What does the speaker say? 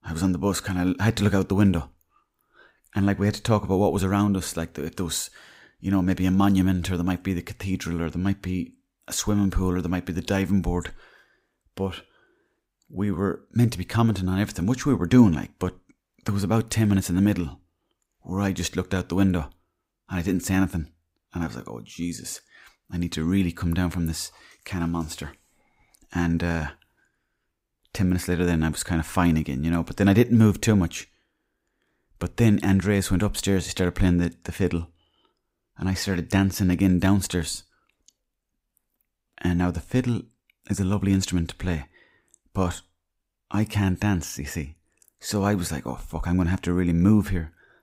I was on the bus, kind of I had to look out the window, and like we had to talk about what was around us. Like those, you know, maybe a monument, or there might be the cathedral, or there might be a swimming pool, or there might be the diving board. But we were meant to be commenting on everything, which we were doing. Like, but there was about ten minutes in the middle. Or I just looked out the window, and I didn't say anything, and I was like, "Oh Jesus, I need to really come down from this kind of monster." And uh ten minutes later, then I was kind of fine again, you know. But then I didn't move too much. But then Andreas went upstairs. He started playing the the fiddle, and I started dancing again downstairs. And now the fiddle is a lovely instrument to play, but I can't dance, you see. So I was like, "Oh fuck, I'm going to have to really move here."